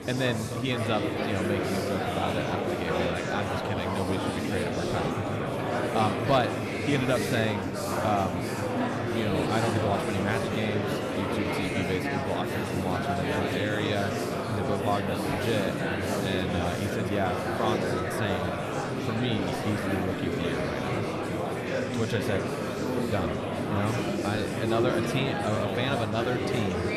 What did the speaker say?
And then yeah. he ends up, you know, making a joke about it after the game, being like, "I'm just kidding. Nobody should be traded. We're title contenders." Um, but he ended up saying, um, you know, I don't get to watch many Magic games. YouTube TV basically blocks him from watching them in his area. He said, "But Wagner's legit." And uh, he said, "Yeah, Franz is insane. For me, easily Rookie of the Year right now." To which I said, "Done." You know, I another a team a, a fan of another team